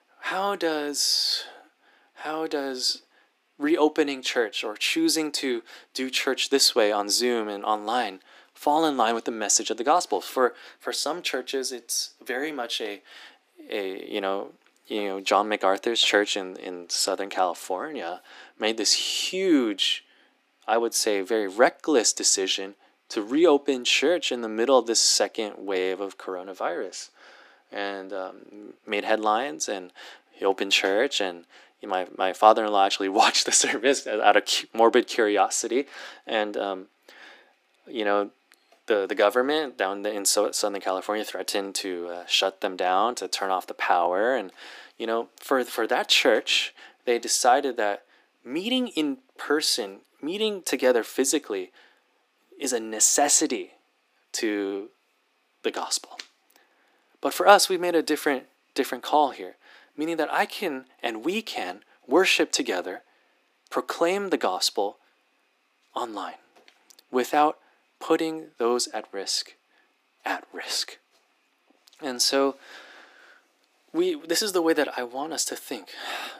how does how does reopening church or choosing to do church this way on Zoom and online? Fall in line with the message of the gospel. For for some churches, it's very much a a you know you know John MacArthur's church in in Southern California made this huge, I would say very reckless decision to reopen church in the middle of this second wave of coronavirus, and um, made headlines and he opened church and my my father-in-law actually watched the service out of morbid curiosity, and um, you know. The, the government down in Southern California threatened to uh, shut them down, to turn off the power, and you know, for for that church, they decided that meeting in person, meeting together physically, is a necessity to the gospel. But for us, we made a different different call here, meaning that I can and we can worship together, proclaim the gospel online, without putting those at risk at risk and so we this is the way that i want us to think